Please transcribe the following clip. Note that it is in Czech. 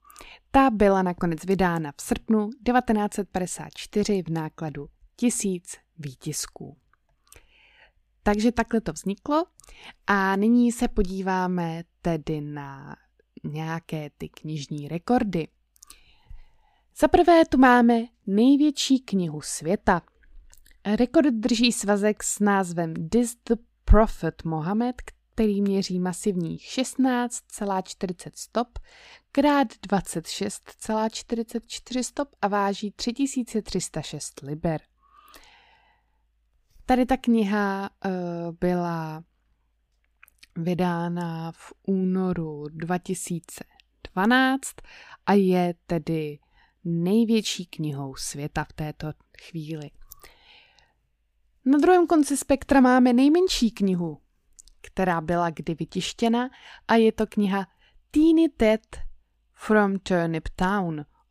Ta byla nakonec vydána v srpnu 1954 v nákladu tisíc výtisků. Takže takhle to vzniklo a nyní se podíváme tedy na Nějaké ty knižní rekordy. Zaprvé tu máme největší knihu světa. Rekord drží svazek s názvem This the Prophet Mohammed, který měří masivních 16,40 stop krát 26,44 stop a váží 3306 liber. Tady ta kniha uh, byla vydána v únoru 2012 a je tedy největší knihou světa v této chvíli. Na druhém konci spektra máme nejmenší knihu, která byla kdy vytištěna a je to kniha Teeny Ted from Turnip Town